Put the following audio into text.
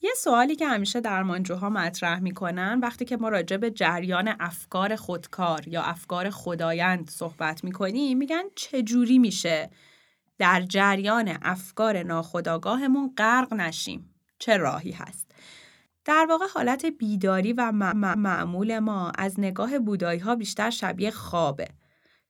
یه سوالی که همیشه در مطرح میکنن وقتی که ما راجع به جریان افکار خودکار یا افکار خدایند صحبت میکنیم میگن چه جوری میشه در جریان افکار ناخداگاهمون غرق نشیم چه راهی هست در واقع حالت بیداری و معمول ما از نگاه بودایی ها بیشتر شبیه خوابه